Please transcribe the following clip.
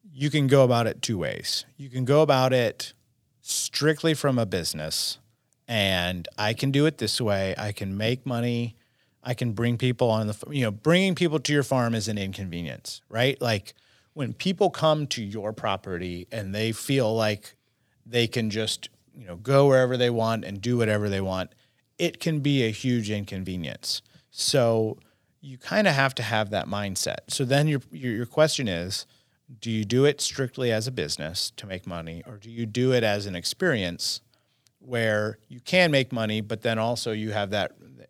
you can go about it two ways. You can go about it strictly from a business, and I can do it this way. I can make money. I can bring people on the, you know, bringing people to your farm is an inconvenience, right? Like when people come to your property and they feel like they can just, you know, go wherever they want and do whatever they want, it can be a huge inconvenience. So, you kind of have to have that mindset. So then your your question is, do you do it strictly as a business to make money, or do you do it as an experience where you can make money, but then also you have that